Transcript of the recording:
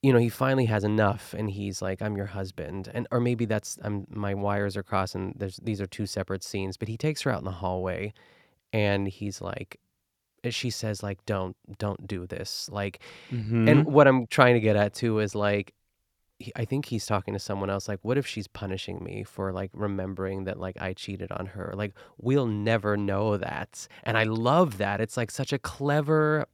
you know, he finally has enough and he's like, I'm your husband and or maybe that's I'm my wires are crossed and there's these are two separate scenes. But he takes her out in the hallway and he's like and she says, like, don't don't do this. Like mm-hmm. and what I'm trying to get at too is like I think he's talking to someone else. Like, what if she's punishing me for like remembering that like I cheated on her? Like, we'll never know that. And I love that. It's like such a clever